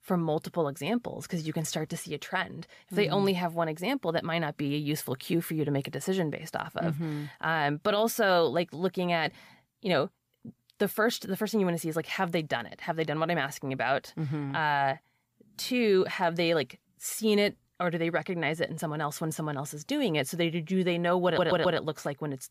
from multiple examples, because you can start to see a trend. If they mm-hmm. only have one example, that might not be a useful cue for you to make a decision based off of. Mm-hmm. Um, but also, like looking at, you know, the first the first thing you want to see is like, have they done it? Have they done what I'm asking about? Mm-hmm. Uh, two, have they like seen it, or do they recognize it in someone else when someone else is doing it? So they do they know what it looks like when it's